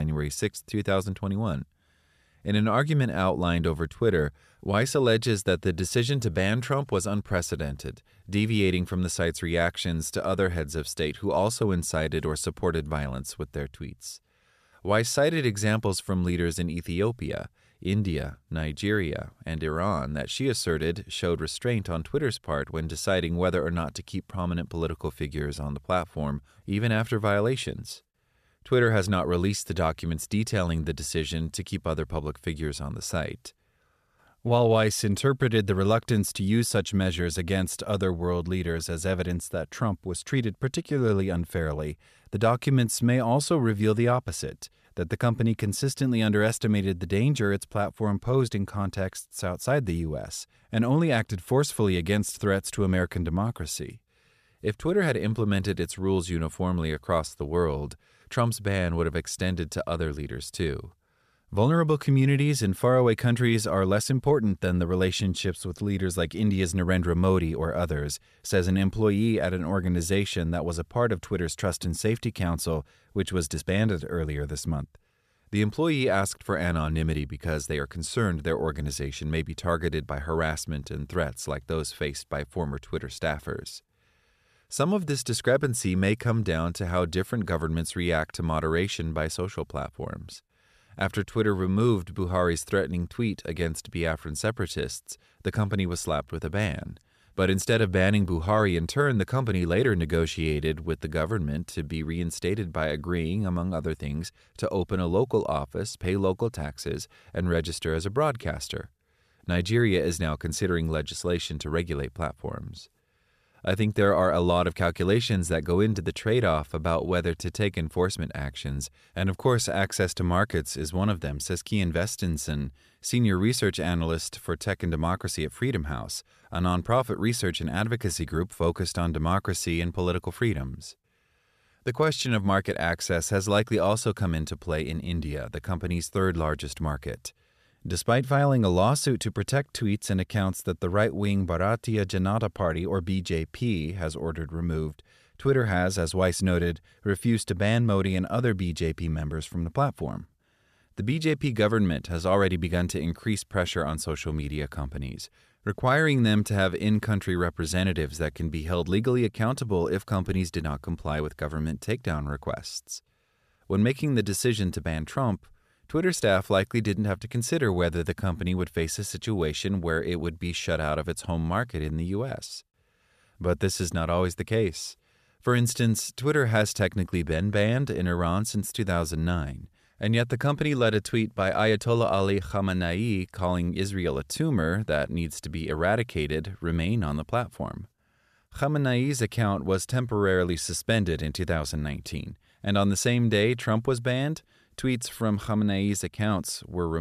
6, 2021. In an argument outlined over Twitter, Weiss alleges that the decision to ban Trump was unprecedented, deviating from the site's reactions to other heads of state who also incited or supported violence with their tweets. Why cited examples from leaders in Ethiopia, India, Nigeria, and Iran that she asserted showed restraint on Twitter's part when deciding whether or not to keep prominent political figures on the platform, even after violations? Twitter has not released the documents detailing the decision to keep other public figures on the site. While Weiss interpreted the reluctance to use such measures against other world leaders as evidence that Trump was treated particularly unfairly, the documents may also reveal the opposite, that the company consistently underestimated the danger its platform posed in contexts outside the U.S., and only acted forcefully against threats to American democracy. If Twitter had implemented its rules uniformly across the world, Trump's ban would have extended to other leaders too. Vulnerable communities in faraway countries are less important than the relationships with leaders like India's Narendra Modi or others, says an employee at an organization that was a part of Twitter's Trust and Safety Council, which was disbanded earlier this month. The employee asked for anonymity because they are concerned their organization may be targeted by harassment and threats like those faced by former Twitter staffers. Some of this discrepancy may come down to how different governments react to moderation by social platforms. After Twitter removed Buhari's threatening tweet against Biafran separatists, the company was slapped with a ban. But instead of banning Buhari in turn, the company later negotiated with the government to be reinstated by agreeing, among other things, to open a local office, pay local taxes, and register as a broadcaster. Nigeria is now considering legislation to regulate platforms. I think there are a lot of calculations that go into the trade off about whether to take enforcement actions, and of course, access to markets is one of them, says Keen Vestenson, senior research analyst for tech and democracy at Freedom House, a nonprofit research and advocacy group focused on democracy and political freedoms. The question of market access has likely also come into play in India, the company's third largest market. Despite filing a lawsuit to protect tweets and accounts that the right-wing Bharatiya Janata Party, or BJP, has ordered removed, Twitter has, as Weiss noted, refused to ban Modi and other BJP members from the platform. The BJP government has already begun to increase pressure on social media companies, requiring them to have in-country representatives that can be held legally accountable if companies did not comply with government takedown requests. When making the decision to ban Trump, twitter staff likely didn't have to consider whether the company would face a situation where it would be shut out of its home market in the us but this is not always the case for instance twitter has technically been banned in iran since 2009 and yet the company led a tweet by ayatollah ali khamenei calling israel a tumor that needs to be eradicated remain on the platform khamenei's account was temporarily suspended in 2019 and on the same day trump was banned Tweets from Khamenei's accounts were